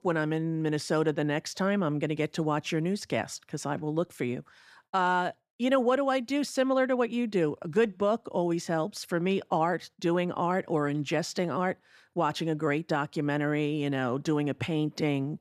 when I'm in Minnesota the next time, I'm going to get to watch your newscast because I will look for you. Uh, you know, what do I do similar to what you do? A good book always helps. For me, art, doing art or ingesting art, watching a great documentary, you know, doing a painting,